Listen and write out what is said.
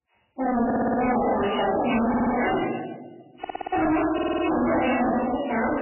And then usually they'll make a bad choice and they might end up biting. So the next time you're around an anxious dog,